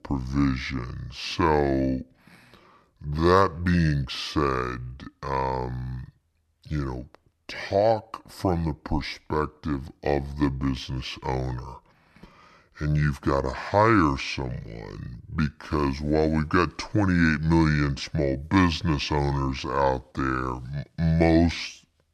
provision. So, that being said, um, you know, talk from the perspective of the business owner, and you've got to hire someone because while we've got 28 million small business owners out there, most